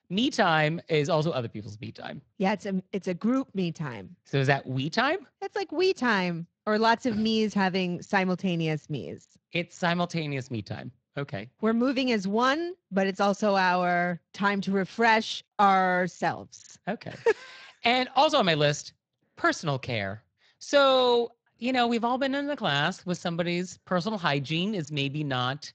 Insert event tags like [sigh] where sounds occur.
me time is also other people's me time. Yeah, it's a, it's a group me time. So is that we time? That's like we time. Or lots of me's having simultaneous me's? It's simultaneous me time. Okay. We're moving as one, but it's also our time to refresh ourselves. Okay. [laughs] and also on my list, personal care. So, you know, we've all been in the class with somebody's personal hygiene is maybe not